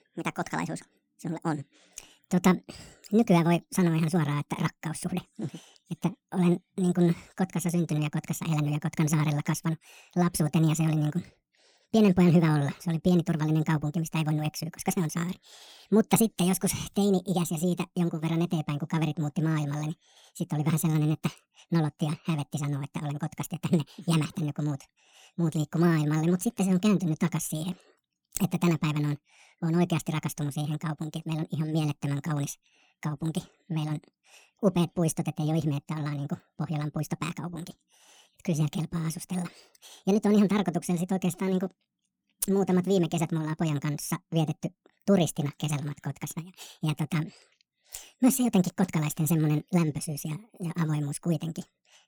mitä kotkalaisuus sinulle on? Tota, nykyään voi sanoa ihan suoraan, että rakkaussuhde. Mm-hmm. Että Olen niin kuin Kotkassa syntynyt ja Kotkassa elänyt ja Kotkan saarella kasvanut lapsuuteni, ja se oli niin kuin pienen pojan hyvä olla. Se oli pieni turvallinen kaupunki, mistä ei voinut eksyä, koska se on saari. Mutta sitten joskus teini ikäsi siitä jonkun verran eteenpäin, kun kaverit muutti maailmalle, niin sitten oli vähän sellainen, että nolotti ja hävetti sanoa, että olen kotkasti ja tänne jämähtänyt, kun muut, muut liikku maailmalle. Mutta sitten se on kääntynyt takaisin siihen, että tänä päivänä on on oikeasti rakastunut siihen kaupunkiin, että meillä on ihan mielettömän kaunis kaupunki. Meillä on upeat puistot, et ei ole ihme, että ollaan niinku Pohjolan puistopääkaupunki. Et kyllä siellä kelpaa asustella. Ja nyt on ihan tarkoituksella sit oikeastaan niinku muutamat viime kesät me ollaan pojan kanssa vietetty turistina kesälomat Kotkassa. Ja, ja tota, myös se jotenkin kotkalaisten semmoinen lämpöisyys ja, ja, avoimuus kuitenkin,